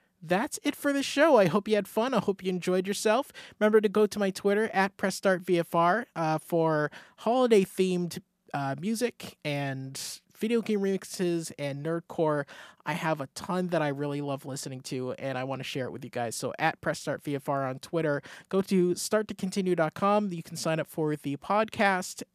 that's it for the show. I hope you had fun. I hope you enjoyed yourself. Remember to go to my Twitter at Press Start VFR uh, for holiday themed uh, music and video game remixes and nerdcore i have a ton that i really love listening to and i want to share it with you guys so at press start vfr on twitter go to start to continue.com you can sign up for the podcast